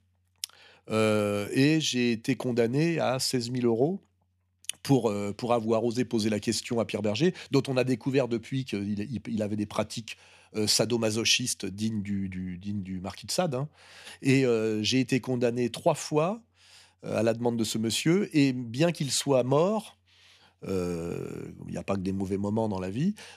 Euh, et j'ai été condamné à 16 000 euros pour, euh, pour avoir osé poser la question à Pierre Berger, dont on a découvert depuis qu'il il avait des pratiques euh, sadomasochistes dignes du, du, dignes du marquis de Sade. Hein. Et euh, j'ai été condamné trois fois euh, à la demande de ce monsieur. Et bien qu'il soit mort, il euh, n'y a pas que des mauvais moments dans la vie, euh,